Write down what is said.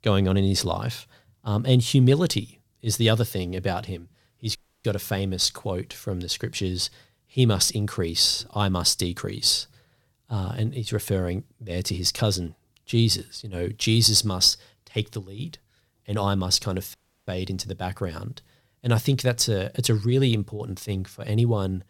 going on in his life. Um, and humility is the other thing about him. He's got a famous quote from the scriptures, "He must increase, I must decrease. Uh, and he's referring there to his cousin Jesus, you know Jesus must take the lead and I must kind of fade into the background. And I think that's a, it's a really important thing for anyone,